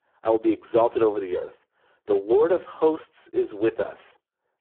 I will be exalted over the earth. The Lord of hosts is with us.